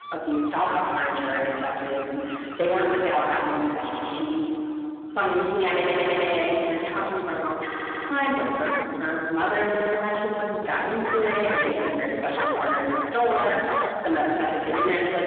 of these dollhouse furniture and accessories, and they weren't for sale at that moment, but she saw me looking at it and we started talking for a long time like her her mother was actually the one who had gotten into it and they'd given her a special corner in the store some of that stuff had been in there for